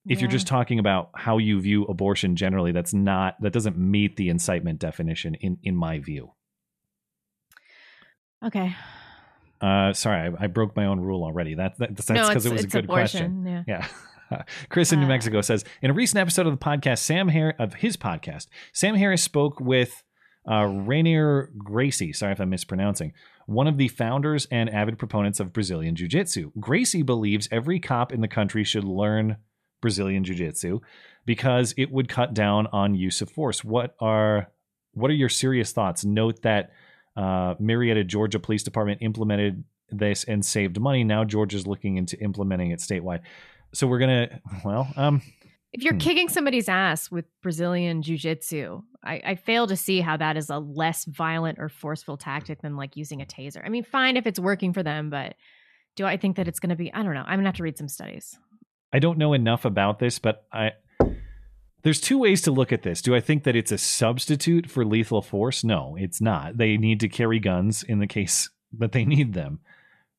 you're just talking about how you view abortion generally that's not that doesn't meet the incitement definition in in my view okay uh, sorry I, I broke my own rule already that, that, that's because no, it was a good abortion. question yeah, yeah. Chris in New Mexico says in a recent episode of the podcast, Sam Harris of his podcast, Sam Harris spoke with uh, Rainier Gracie. Sorry if I'm mispronouncing. One of the founders and avid proponents of Brazilian Jiu Jitsu, Gracie believes every cop in the country should learn Brazilian Jiu Jitsu because it would cut down on use of force. What are what are your serious thoughts? Note that uh, Marietta, Georgia Police Department implemented this and saved money. Now Georgia is looking into implementing it statewide so we're gonna well um, if you're hmm. kicking somebody's ass with brazilian jiu jitsu I, I fail to see how that is a less violent or forceful tactic than like using a taser i mean fine if it's working for them but do i think that it's gonna be i don't know i'm gonna have to read some studies i don't know enough about this but i there's two ways to look at this do i think that it's a substitute for lethal force no it's not they need to carry guns in the case that they need them